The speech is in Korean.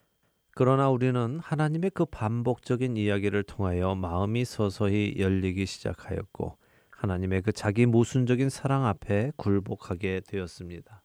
그러나 우리는 하나님의 그 반복적인 이야기를 통하여 마음이 서서히 열리기 시작하였고 하나님의 그 자기 모순적인 사랑 앞에 굴복하게 되었습니다.